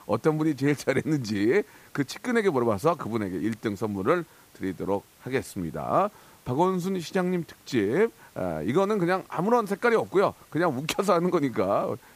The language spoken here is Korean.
어떤 분이 제일 잘했는지 그 측근에게 물어봐서 그분에게 1등 선물을 드리도록 하겠습니다. 박원순 시장님 특집. 아, 이거는 그냥 아무런 색깔이 없고요. 그냥 웃겨서 하는 거니까